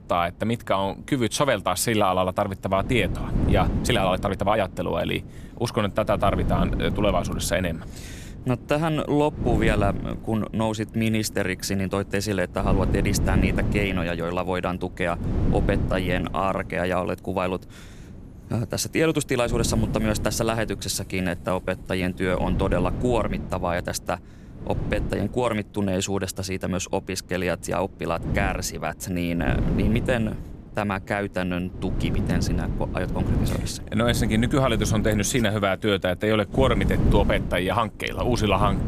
että mitkä on kyvyt soveltaa sillä alalla tarvittavaa tietoa ja sillä alalla tarvittavaa ajattelua. Eli uskon, että tätä tarvitaan tulevaisuudessa enemmän. No tähän loppu vielä, kun nousit ministeriksi, niin toit esille, että haluat edistää niitä keinoja, joilla voidaan tukea opettajien arkea. Ja olet kuvailut tässä tiedotustilaisuudessa, mutta myös tässä lähetyksessäkin, että opettajien työ on todella kuormittavaa. Ja tästä opettajien kuormittuneisuudesta siitä myös opiskelijat ja oppilaat kärsivät. Niin, niin miten tämä käytännön tuki, miten sinä aiot konkretisoida sen? No ensinnäkin nykyhallitus on tehnyt siinä hyvää työtä, että ei ole kuormitettu opettajia hankkeilla, uusilla